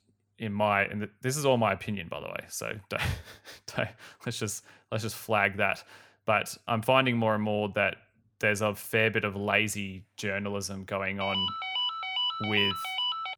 in my and this is all my opinion by the way so don't, don't, let's just let's just flag that but I'm finding more and more that there's a fair bit of lazy journalism going on with